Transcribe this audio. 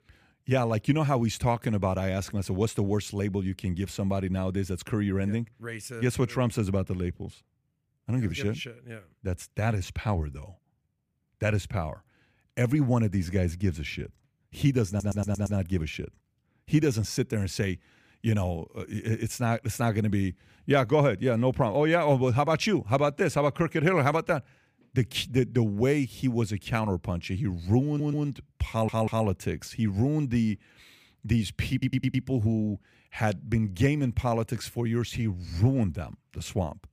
Yeah, like you know how he's talking about. I ask him. I said, "What's the worst label you can give somebody nowadays that's career-ending?" Racist. Guess what Trump says about the labels? I don't give a shit. shit. That's that is power, though. That is power. Every one of these guys gives a shit. He does not give a shit. He doesn't sit there and say, "You know, uh, it's not. It's not going to be." Yeah, go ahead. Yeah, no problem. Oh yeah. Oh, how about you? How about this? How about Kirk and Hitler? How about that? The the the way he was a counterpuncher. He ruined politics. He ruined the. These people who had been game in politics for years, he ruined them, the swamp.